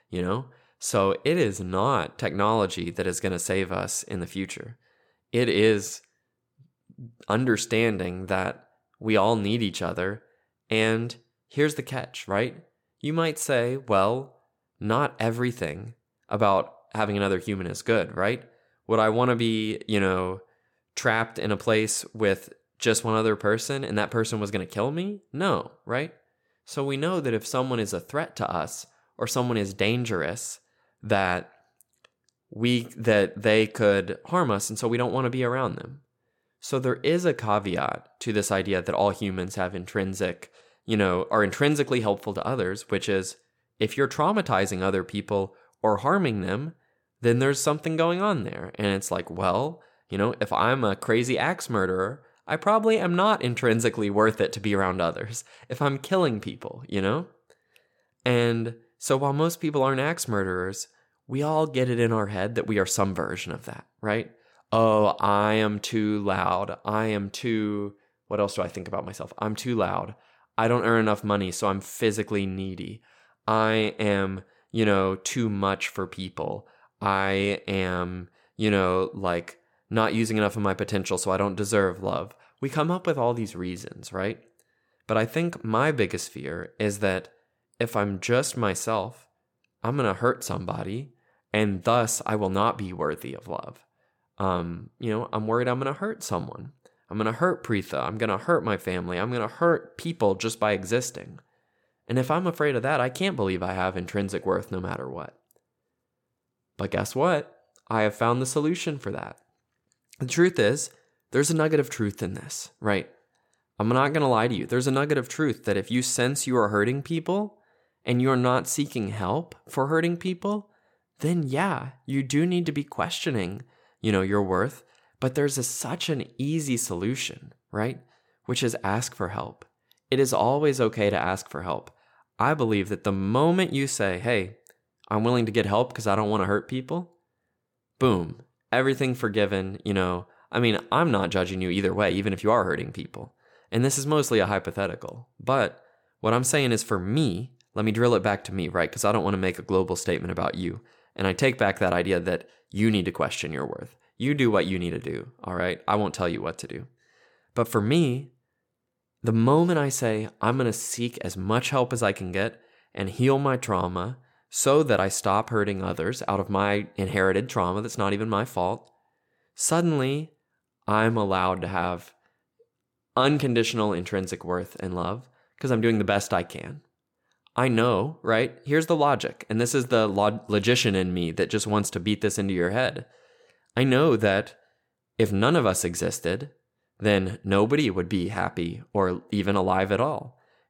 you know? So it is not technology that is gonna save us in the future. It is understanding that we all need each other. And here's the catch, right? You might say, well, not everything about having another human is good, right? Would I want to be, you know, trapped in a place with just one other person and that person was gonna kill me? No, right? So we know that if someone is a threat to us or someone is dangerous, that we, that they could harm us and so we don't want to be around them. So there is a caveat to this idea that all humans have intrinsic, you know, are intrinsically helpful to others, which is if you're traumatizing other people or harming them, then there's something going on there. And it's like, well, you know, if I'm a crazy axe murderer, I probably am not intrinsically worth it to be around others. If I'm killing people, you know? And so while most people aren't axe murderers, we all get it in our head that we are some version of that, right? Oh, I am too loud. I am too, what else do I think about myself? I'm too loud. I don't earn enough money, so I'm physically needy. I am, you know, too much for people. I am, you know, like not using enough of my potential so I don't deserve love. We come up with all these reasons, right? But I think my biggest fear is that if I'm just myself, I'm going to hurt somebody and thus I will not be worthy of love. Um, you know, I'm worried I'm going to hurt someone. I'm going to hurt Preetha, I'm going to hurt my family, I'm going to hurt people just by existing. And if I'm afraid of that, I can't believe I have intrinsic worth no matter what. But guess what? I have found the solution for that. The truth is, there's a nugget of truth in this, right? I'm not going to lie to you. There's a nugget of truth that if you sense you are hurting people and you're not seeking help for hurting people, then yeah, you do need to be questioning, you know, your worth, but there's a, such an easy solution, right? Which is ask for help. It is always okay to ask for help. I believe that the moment you say, "Hey, I'm willing to get help cuz I don't want to hurt people. Boom. Everything forgiven, you know. I mean, I'm not judging you either way even if you are hurting people. And this is mostly a hypothetical, but what I'm saying is for me, let me drill it back to me, right? Cuz I don't want to make a global statement about you. And I take back that idea that you need to question your worth. You do what you need to do, all right? I won't tell you what to do. But for me, the moment I say I'm going to seek as much help as I can get and heal my trauma, so that I stop hurting others out of my inherited trauma that's not even my fault. Suddenly, I'm allowed to have unconditional intrinsic worth and love because I'm doing the best I can. I know, right? Here's the logic. And this is the log- logician in me that just wants to beat this into your head. I know that if none of us existed, then nobody would be happy or even alive at all.